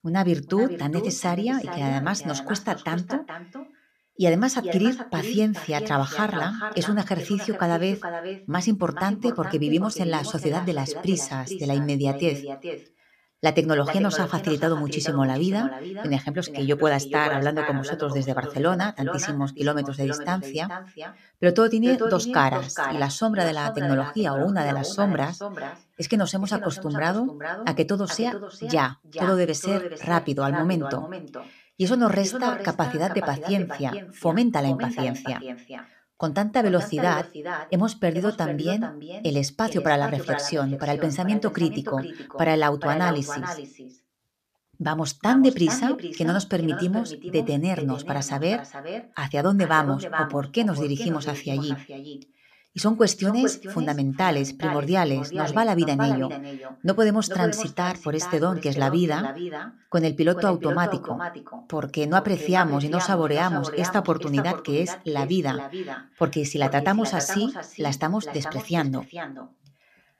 una virtud tan necesaria y que además nos cuesta tanto. Y además adquirir paciencia, trabajarla, es un ejercicio cada vez más importante porque vivimos en la sociedad de las prisas, de la inmediatez. La tecnología nos ha facilitado muchísimo la vida. Un ejemplo es que yo pueda estar hablando con vosotros desde Barcelona, tantísimos kilómetros de distancia, pero todo tiene dos caras y la sombra de la tecnología o una de las sombras es que nos hemos acostumbrado a que todo sea ya, todo debe ser rápido al momento. Y eso nos resta capacidad de paciencia, fomenta la impaciencia. Con tanta velocidad hemos perdido también el espacio para la reflexión, para el pensamiento crítico, para el autoanálisis. Vamos tan deprisa que no nos permitimos detenernos para saber hacia dónde vamos o por qué nos dirigimos hacia allí. Y son cuestiones fundamentales, primordiales, nos va la vida en ello. No podemos transitar por este don que es la vida con el piloto automático. Porque no apreciamos y no saboreamos esta oportunidad que es la vida, porque si la tratamos así, la estamos despreciando.